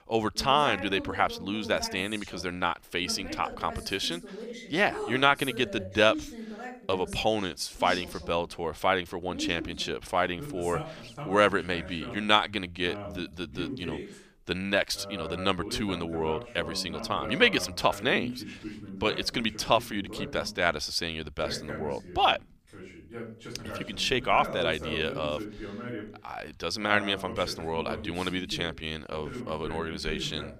over time do they perhaps lose that standing because they're not facing top competition yeah you're not going to get the depth of opponents fighting for Bellator fighting for one championship fighting for wherever it may be you're not going to get the the the you know the next, you know, the number two in the world every single time. You may get some tough names, but it's going to be tough for you to keep that status of saying you're the best in the world. But if you can shake off that idea of it doesn't matter to me if I'm best in the world, I do want to be the champion of, of an organization.